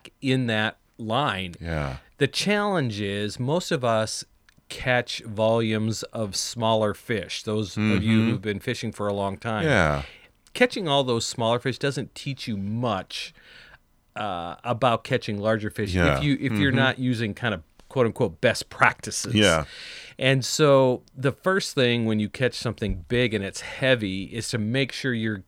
in that line. Yeah. The challenge is most of us catch volumes of smaller fish. Those mm-hmm. of you who have been fishing for a long time. Yeah. Catching all those smaller fish doesn't teach you much uh, about catching larger fish yeah. if you if mm-hmm. you're not using kind of quote-unquote best practices. Yeah. And so the first thing when you catch something big and it's heavy is to make sure you're